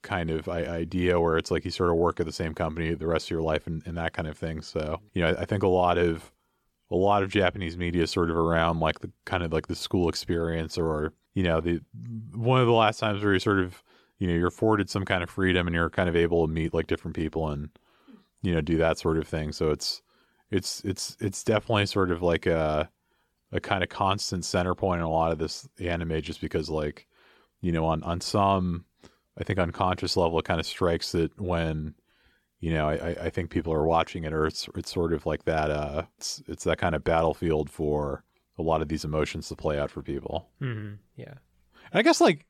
kind of idea where it's like you sort of work at the same company the rest of your life and, and that kind of thing. So you know, I, I think a lot of a lot of Japanese media, is sort of around like the kind of like the school experience, or you know, the one of the last times where you sort of you know you're afforded some kind of freedom and you're kind of able to meet like different people and you know do that sort of thing. So it's it's it's it's definitely sort of like a, a kind of constant center point in a lot of this anime, just because like you know on on some I think unconscious level, it kind of strikes that when you know, I, I think people are watching it or it's, it's sort of like that, uh, it's, it's that kind of battlefield for a lot of these emotions to play out for people. Mm-hmm. Yeah. And I guess like,